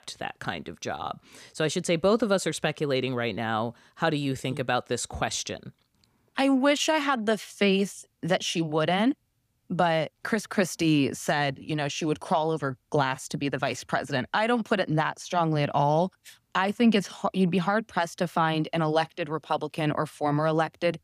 that kind of job. So I should say both of us are speculating right now. How do you think about this question? I wish I had the faith that she wouldn't, but Chris Christie said you know she would crawl over glass to be the vice president. I don't put it that strongly at all. I think it's you'd be hard pressed to find an elected Republican or former elected